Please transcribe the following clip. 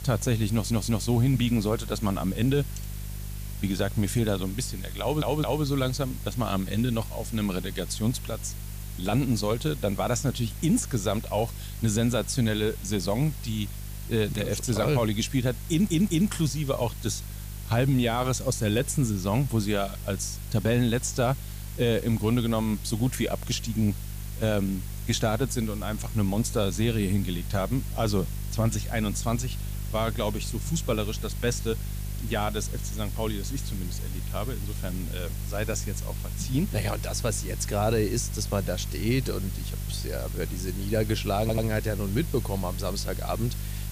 tatsächlich noch so hinbiegen sollte, dass man am Ende wie gesagt, mir fehlt da so ein bisschen der Glaube so langsam, dass man am Ende noch auf einem Relegationsplatz landen sollte, dann war das natürlich insgesamt auch eine sensationelle Saison, die äh, der ja, FC toll. St Pauli gespielt hat, inklusive auch des halben Jahres aus der letzten Saison, wo sie ja als Tabellenletzter äh, im Grunde genommen so gut wie abgestiegen ähm, gestartet sind und einfach eine Monsterserie hingelegt haben. Also 2021 war glaube ich so fußballerisch das beste ja, das FC St. Pauli, das ich zumindest erlebt habe. Insofern äh, sei das jetzt auch verziehen. Naja, und das, was jetzt gerade ist, dass man da steht und ich habe ja diese Niedergeschlagenheit ja nun mitbekommen am Samstagabend,